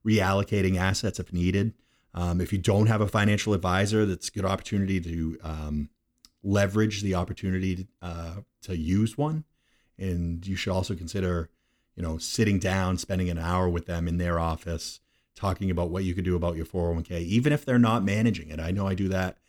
reallocating assets if needed. Um, if you don't have a financial advisor, that's a good opportunity to um, leverage the opportunity to, uh, to use one. And you should also consider you know, sitting down, spending an hour with them in their office, talking about what you could do about your 401k, even if they're not managing it. I know I do that